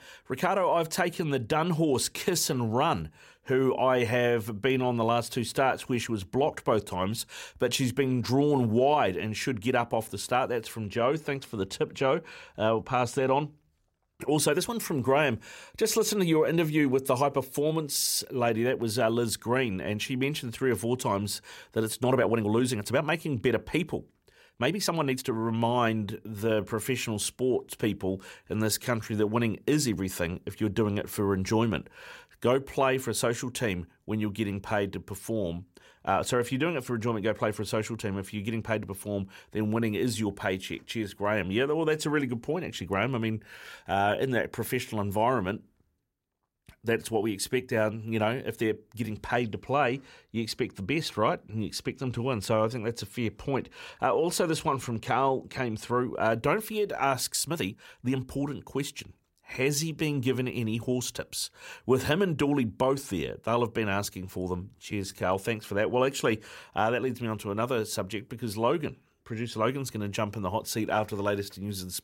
Ricardo, I've taken the Dunhorse Kiss and Run, who I have been on the last two starts where she was blocked both times, but she's been drawn wide and should get up off the start. That's from Joe. Thanks for the tip, Joe. Uh, we'll pass that on. Also, this one from Graham. Just listen to your interview with the high performance lady. That was uh, Liz Green. And she mentioned three or four times that it's not about winning or losing, it's about making better people. Maybe someone needs to remind the professional sports people in this country that winning is everything if you're doing it for enjoyment. Go play for a social team when you're getting paid to perform. Uh, so if you're doing it for enjoyment, go play for a social team. If you're getting paid to perform, then winning is your paycheck. Cheers, Graham. Yeah, well, that's a really good point, actually, Graham. I mean, uh, in that professional environment, that's what we expect. Down, uh, you know, if they're getting paid to play, you expect the best, right? And you expect them to win. So I think that's a fair point. Uh, also, this one from Carl came through. Uh, don't forget to ask Smithy the important question. Has he been given any horse tips? With him and Dooley both there, they'll have been asking for them. Cheers, Carl. Thanks for that. Well, actually, uh, that leads me on to another subject because Logan, producer Logan's going to jump in the hot seat after the latest news in